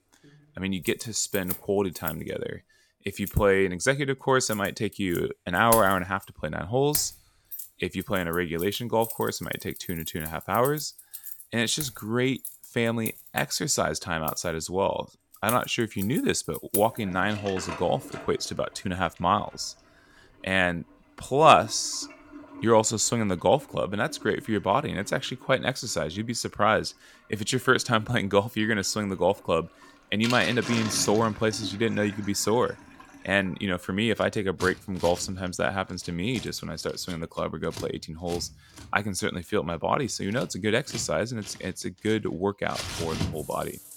i mean you get to spend quality time together if you play an executive course, it might take you an hour, hour and a half to play nine holes. If you play in a regulation golf course, it might take two to two and a half hours. And it's just great family exercise time outside as well. I'm not sure if you knew this, but walking nine holes of golf equates to about two and a half miles. And plus, you're also swinging the golf club, and that's great for your body. And it's actually quite an exercise. You'd be surprised. If it's your first time playing golf, you're going to swing the golf club, and you might end up being sore in places you didn't know you could be sore. And you know, for me, if I take a break from golf, sometimes that happens to me. Just when I start swinging the club or go play eighteen holes, I can certainly feel it my body. So you know, it's a good exercise and it's it's a good workout for the whole body.